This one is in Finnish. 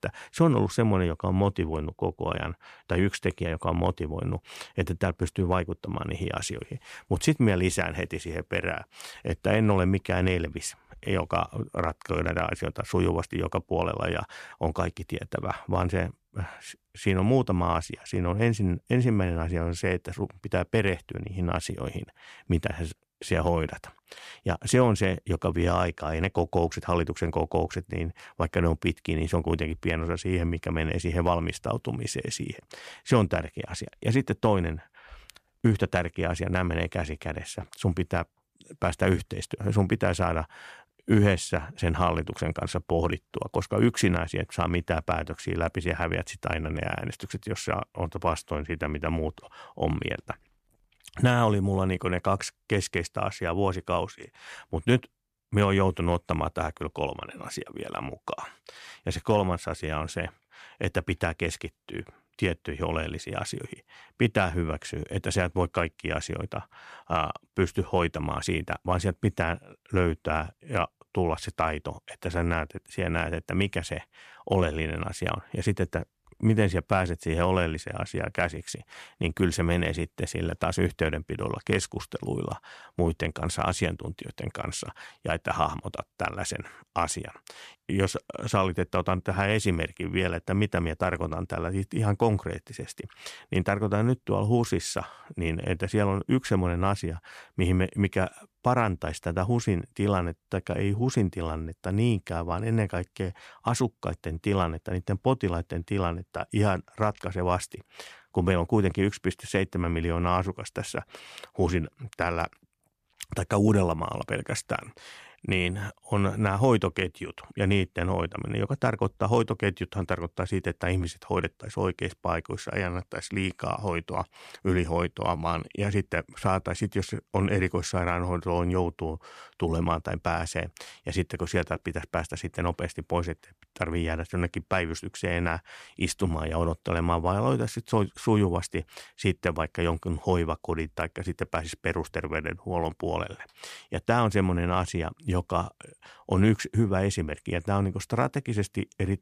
se on ollut semmoinen, joka on motivoinut koko ajan, tai yksi tekijä, joka on motivoinut, että täällä pystyy vaikuttamaan niihin asioihin. Mutta sitten minä lisään heti siihen perään, että en ole mikään elvis joka ratkoi näitä asioita sujuvasti joka puolella ja on kaikki tietävä, vaan se, siinä on muutama asia. Siinä on ensin, ensimmäinen asia on se, että sinun pitää perehtyä niihin asioihin, mitä siellä hoidata. Ja se on se, joka vie aikaa. ja ne kokoukset, hallituksen kokoukset, niin vaikka ne on pitkiä, niin se on kuitenkin pienosa siihen, mikä menee siihen valmistautumiseen siihen. Se on tärkeä asia. Ja sitten toinen yhtä tärkeä asia, nämä menee käsi kädessä. Sun pitää päästä yhteistyöhön. sinun pitää saada yhdessä sen hallituksen kanssa pohdittua, koska yksinäisiä että saa mitään päätöksiä läpi, ja häviät sitten aina ne äänestykset, jossa on vastoin sitä, mitä muut on mieltä. Nämä oli mulla niin ne kaksi keskeistä asiaa vuosikausiin, mutta nyt me on joutunut ottamaan tähän kyllä kolmannen asia vielä mukaan. Ja se kolmas asia on se, että pitää keskittyä tiettyihin oleellisiin asioihin. Pitää hyväksyä, että sieltä et voi kaikkia asioita pysty hoitamaan siitä, vaan sieltä pitää löytää ja tulla se taito, että sen näet, että näet, että mikä se oleellinen asia on. Ja sitten, että miten sä pääset siihen oleelliseen asiaan käsiksi, niin kyllä se menee sitten sillä taas yhteydenpidolla, keskusteluilla, muiden kanssa, asiantuntijoiden kanssa, ja että hahmota tällaisen asian. Jos sallit, että otan tähän esimerkin vielä, että mitä minä tarkoitan tällä ihan konkreettisesti, niin tarkoitan nyt tuolla HUSissa, niin että siellä on yksi sellainen asia, mihin me, mikä parantaisi tätä HUSin tilannetta, tai ei HUSin tilannetta niinkään, vaan ennen kaikkea asukkaiden tilannetta, niiden potilaiden tilannetta ihan ratkaisevasti, kun meillä on kuitenkin 1,7 miljoonaa asukasta tässä HUSin täällä, tai Uudellamaalla pelkästään, niin on nämä hoitoketjut ja niiden hoitaminen, joka tarkoittaa... Hoitoketjuthan tarkoittaa siitä, että ihmiset hoidettaisiin oikeissa paikoissa, ei annettaisi liikaa hoitoa, ylihoitoa, vaan... Ja sitten saataisiin, jos on on joutuu tulemaan tai pääsee. Ja sitten kun sieltä pitäisi päästä sitten nopeasti pois, että ei tarvitse jäädä jonnekin päivystykseen enää istumaan ja odottelemaan, vaan sitten sujuvasti sitten vaikka jonkun hoivakodin, tai sitten pääsisi perusterveydenhuollon puolelle. Ja tämä on semmoinen asia joka on yksi hyvä esimerkki. Ja tämä on niin strategisesti